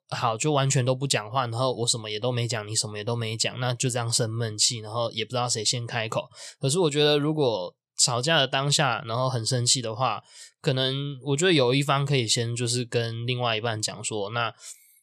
好，就完全都不讲话，然后我什么也都没讲，你什么也都没讲，那就这样生闷气，然后也不知道谁先开口。可是我觉得，如果吵架的当下，然后很生气的话，可能我觉得有一方可以先就是跟另外一半讲说，那